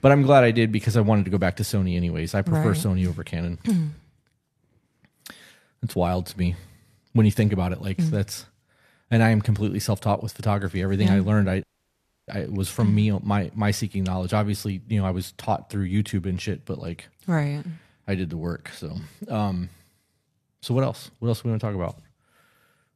But I'm glad I did because I wanted to go back to Sony anyways. I prefer right. Sony over Canon. Mm. It's wild to me when you think about it. Like mm. that's, and I am completely self-taught with photography. Everything mm. I learned, I, I was from me, my, my seeking knowledge, obviously, you know, I was taught through YouTube and shit, but like, right. I did the work. So, um, so what else? What else do we want to talk about?